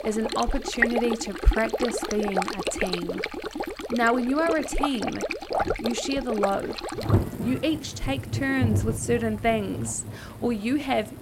is an opportunity to practice being a team. Now, when you are a team, you share the load. You each take turns with certain things, or you have